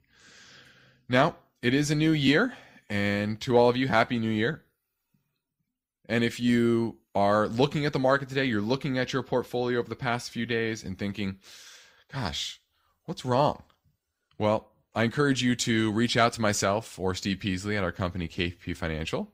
Now, it is a new year. And to all of you, happy new year. And if you are looking at the market today, you're looking at your portfolio over the past few days and thinking, gosh, what's wrong? Well, I encourage you to reach out to myself or Steve Peasley at our company, KP Financial.